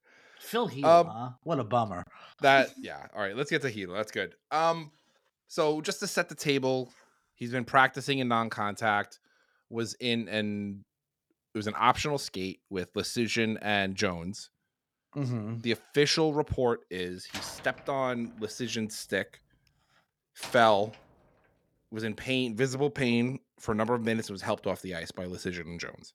Phil he um, huh? What a bummer. That. Yeah. All right. Let's get to Healy. That's good. Um. So just to set the table, he's been practicing in non-contact. Was in and. It was an optional skate with lecision and Jones. Mm-hmm. The official report is he stepped on Lacision's Stick fell, was in pain, visible pain for a number of minutes. and was helped off the ice by lecision and Jones.